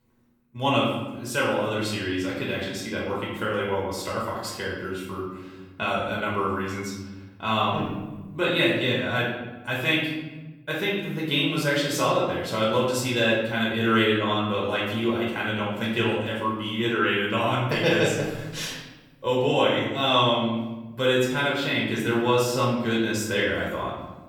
one of several other series. I could actually see that working fairly well with Star Fox characters for uh, a number of reasons. Um, hmm. But yeah, yeah, I I think. I think that the game was actually solid there, so I'd love to see that kind of iterated on, but like you, I kinda don't think it'll ever be iterated on because oh boy. Um, but it's kind of a shame because there was some goodness there, I thought.